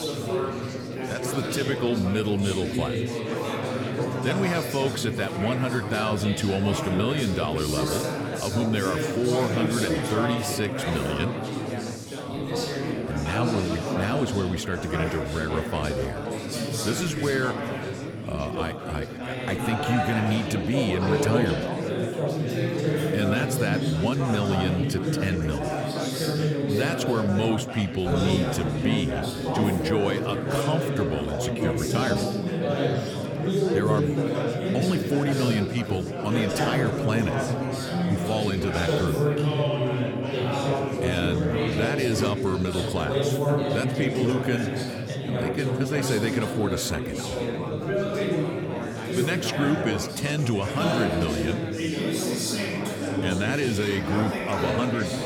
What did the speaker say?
That's the typical middle middle class. Then we have folks at that one hundred thousand to almost a million dollar level, of whom there are four hundred and thirty-six million. And now, where we now is where we start to get into rarefied air. This is where uh, I I I think you're going to need to be in retirement. And that's that one million to ten million. That's where most people need to be to enjoy a comfortable and secure retirement. There are only 40 million people on the entire planet who fall into that group. And that is upper middle class. That's people who can, you know, they can, as they say, they can afford a second home. The next group is 10 to 100 million. And that is a group of 100,